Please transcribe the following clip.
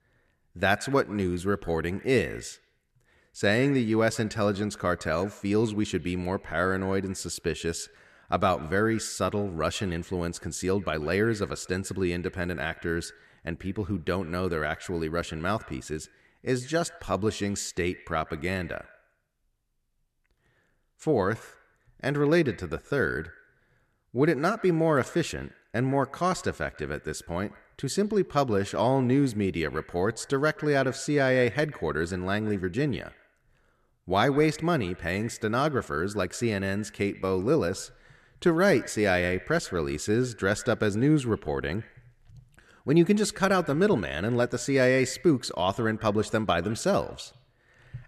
That's what news reporting is. Saying the U.S. intelligence cartel feels we should be more paranoid and suspicious. About very subtle Russian influence concealed by layers of ostensibly independent actors and people who don't know they're actually Russian mouthpieces is just publishing state propaganda. Fourth, and related to the third, would it not be more efficient and more cost effective at this point to simply publish all news media reports directly out of CIA headquarters in Langley, Virginia? Why waste money paying stenographers like CNN's Kate Bo Lillis? To write CIA press releases dressed up as news reporting, when you can just cut out the middleman and let the CIA spooks author and publish them by themselves.